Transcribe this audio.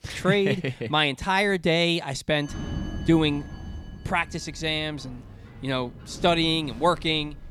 betrayed my entire day i spent doing practice exams and you know studying and working